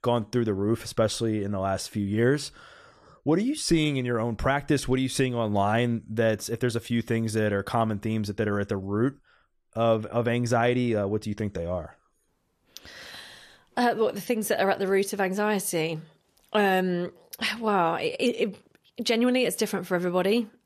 gone through the roof, especially in the last few years. What are you seeing in your own practice? What are you seeing online that's, if there's a few things that are common themes that, that are at the root of, of anxiety, uh, what do you think they are? Uh, well, the things that are at the root of anxiety. Um, wow. Well, it, it, it, genuinely, it's different for everybody.